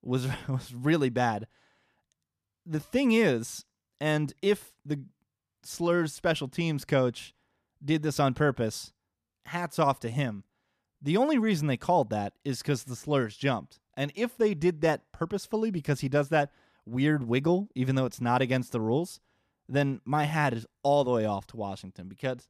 was, was really bad. The thing is, and if the slurs special teams coach did this on purpose, hats off to him. The only reason they called that is cuz the slurs jumped. And if they did that purposefully because he does that weird wiggle even though it's not against the rules, then my hat is all the way off to Washington because